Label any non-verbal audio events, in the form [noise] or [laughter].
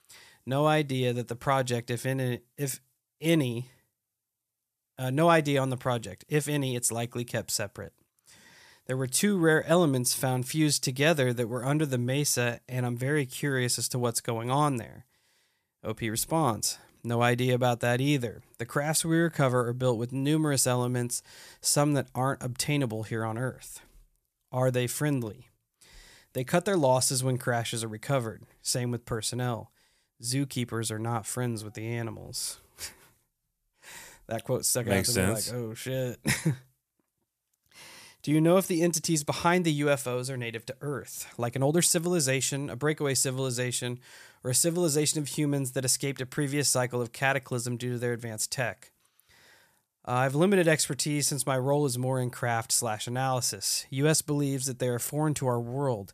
No idea that the project, if in it, if any. Uh, no idea on the project, if any. It's likely kept separate. There were two rare elements found fused together that were under the mesa, and I'm very curious as to what's going on there. Op responds. No idea about that either. The crafts we recover are built with numerous elements, some that aren't obtainable here on Earth. Are they friendly? They cut their losses when crashes are recovered. Same with personnel. Zookeepers are not friends with the animals. [laughs] That quote stuck out to me like oh shit. Do you know if the entities behind the UFOs are native to Earth, like an older civilization, a breakaway civilization, or a civilization of humans that escaped a previous cycle of cataclysm due to their advanced tech? Uh, I have limited expertise since my role is more in craft slash analysis. U.S. believes that they are foreign to our world.